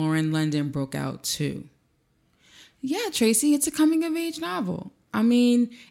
london broke out too yeah tracy it's a coming of age novel i mean